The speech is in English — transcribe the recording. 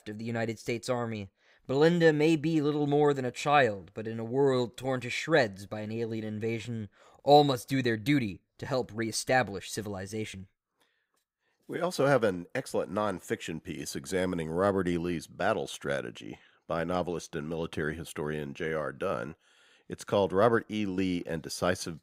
of the United States Army belinda may be little more than a child but in a world torn to shreds by an alien invasion all must do their duty to help re establish civilization. we also have an excellent non fiction piece examining robert e lee's battle strategy by novelist and military historian j r dunn it's called robert e lee and decisive